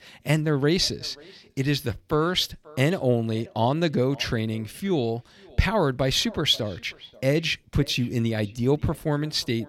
and their races. It is the first and only on-the-go training fuel powered by SuperStarch. Edge puts you in the ideal performance